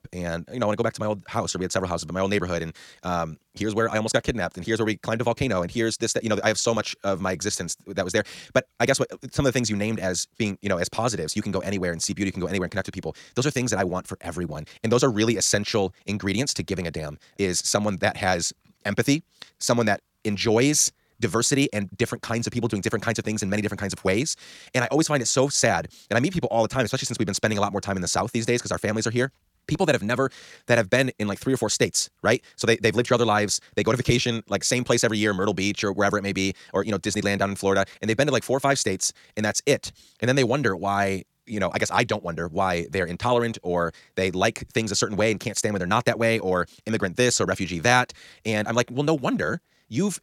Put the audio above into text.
and you know i want to go back to my old house or we had several houses but my old neighborhood and um, here's where i almost got kidnapped and here's where we climbed a volcano and here's this that you know i have so much of my existence that was there but i guess what some of the things you named as being you know as positives you can go anywhere and see beauty you can go anywhere and connect with people those are things that i want for everyone and those are really essential ingredients to giving a damn is someone that has empathy someone that enjoys diversity and different kinds of people doing different kinds of things in many different kinds of ways and i always find it so sad and i meet people all the time especially since we've been spending a lot more time in the south these days because our families are here people that have never that have been in like three or four states right so they they've lived your other lives they go to vacation like same place every year myrtle beach or wherever it may be or you know disneyland down in florida and they've been to like four or five states and that's it and then they wonder why you know i guess i don't wonder why they're intolerant or they like things a certain way and can't stand when they're not that way, or immigrant this, or refugee that. And I'm like, well, no wonder. You've